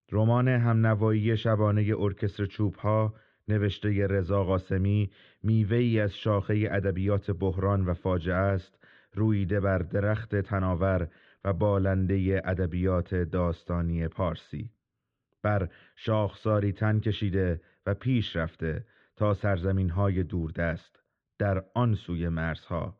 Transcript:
رمان هم نوایی شبانه ارکستر چوبها نوشته رضا قاسمی میوهی از شاخه ادبیات بحران و فاجعه است رویده بر درخت تناور و بالنده ادبیات داستانی پارسی بر شاخساری تن کشیده و پیش رفته تا سرزمین های دوردست در آن سوی مرزها